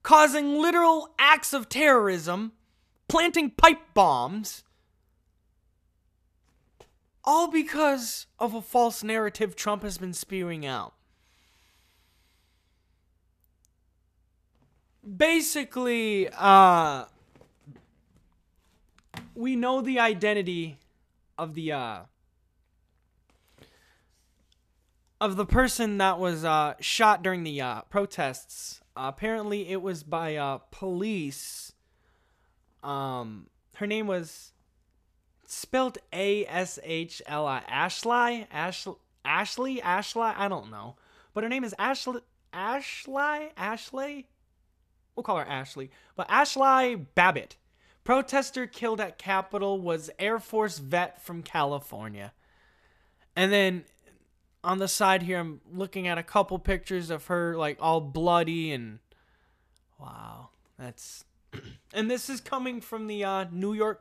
causing literal acts of terrorism planting pipe bombs all because of a false narrative trump has been spewing out basically uh we know the identity of the, uh, of the person that was, uh, shot during the, uh, protests. Uh, apparently, it was by, uh, police. Um, her name was spelt A-S-H-L-I. Ashley? Ashley? Ashley? I don't know. But her name is Ashley... Ashley? Ashley? we'll call her ashley but ashley babbitt protester killed at capitol was air force vet from california and then on the side here i'm looking at a couple pictures of her like all bloody and wow that's and this is coming from the uh, new york